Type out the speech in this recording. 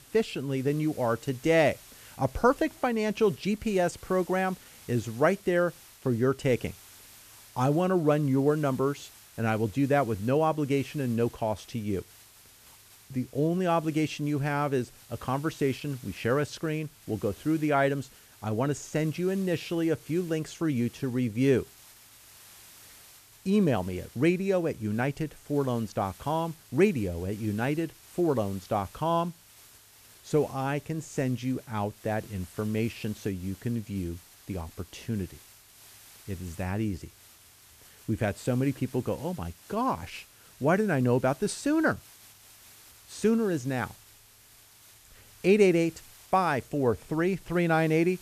than you are today. A perfect financial GPS program is right there for your taking. I want to run your numbers. And I will do that with no obligation and no cost to you. The only obligation you have is a conversation. We share a screen, we'll go through the items. I want to send you initially a few links for you to review. Email me at radio at UnitedForLoans.com, radio at UnitedForLoans.com, so I can send you out that information so you can view the opportunity. It is that easy. We've had so many people go, oh my gosh, why didn't I know about this sooner? Sooner is now. 888 543 3980.